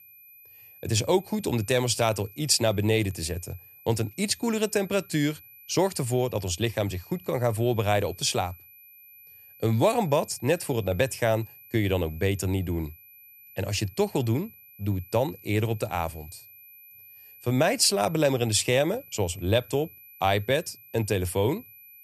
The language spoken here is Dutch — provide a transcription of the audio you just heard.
Het is ook goed om de thermostaat al iets naar beneden te zetten, want een iets koelere temperatuur zorgt ervoor dat ons lichaam zich goed kan gaan voorbereiden op de slaap. Een warm bad net voor het naar bed gaan, kun je dan ook beter niet doen. En als je het toch wil doen, doe het dan eerder op de avond. Vermijd slaapbelemmerende schermen zoals laptop, iPad en telefoon